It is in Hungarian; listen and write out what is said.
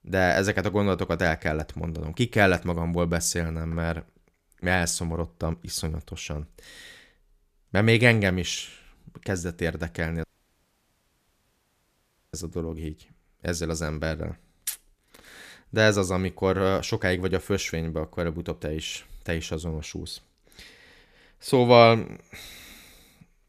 De ezeket a gondolatokat el kellett mondanom. Ki kellett magamból beszélnem, mert elszomorodtam iszonyatosan. Mert még engem is kezdett érdekelni ez a dolog így, ezzel az emberrel. De ez az, amikor sokáig vagy a fősvénybe, akkor előbb is te is azonosulsz. Szóval,